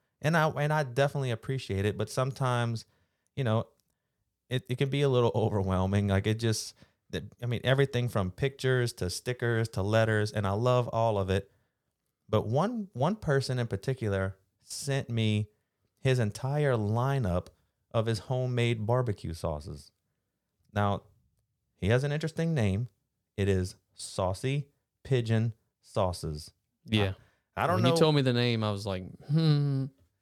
and I and I definitely appreciate it, but sometimes, you know, it, it can be a little overwhelming, like it just it, I mean, everything from pictures to stickers to letters, and I love all of it. But one one person in particular sent me his entire lineup of his homemade barbecue sauces. Now, he has an interesting name. It is Saucy Pigeon Sauces. Yeah. I, I don't when know. You told me the name, I was like, "Hmm."